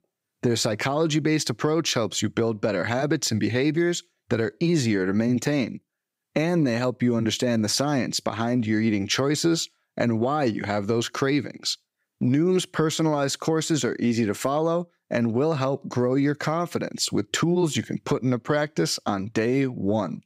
Their psychology-based approach helps you build better habits and behaviors. That are easier to maintain. And they help you understand the science behind your eating choices and why you have those cravings. Noom's personalized courses are easy to follow and will help grow your confidence with tools you can put into practice on day one.